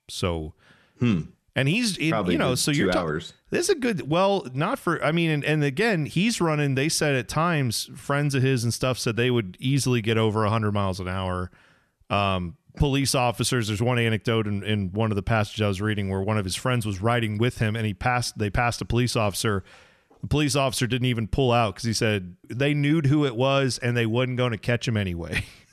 So, hmm and he's in, you know in two so you're hours. T- this is a good well not for i mean and, and again he's running they said at times friends of his and stuff said they would easily get over 100 miles an hour um, police officers there's one anecdote in, in one of the passages i was reading where one of his friends was riding with him and he passed they passed a police officer the police officer didn't even pull out cuz he said they knew who it was and they wouldn't going to catch him anyway